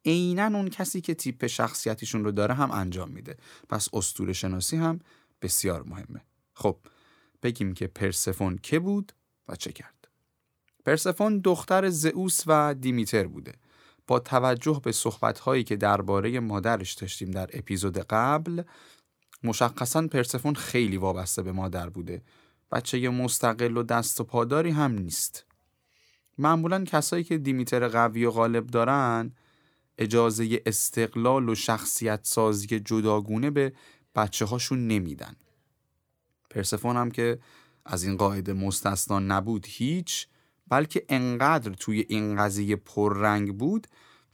عینا اون کسی که تیپ شخصیتیشون رو داره هم انجام میده پس اسطوره شناسی هم بسیار مهمه خب بگیم که پرسفون که بود و چه کرد. پرسفون دختر زئوس و دیمیتر بوده. با توجه به صحبتهایی که درباره مادرش داشتیم در اپیزود قبل، مشخصا پرسفون خیلی وابسته به مادر بوده. بچه مستقل و دست و پاداری هم نیست. معمولا کسایی که دیمیتر قوی و غالب دارن، اجازه استقلال و شخصیت سازی جداگونه به بچه هاشون نمیدن. پرسفون هم که از این قاعده مستثنا نبود هیچ بلکه انقدر توی این قضیه پررنگ بود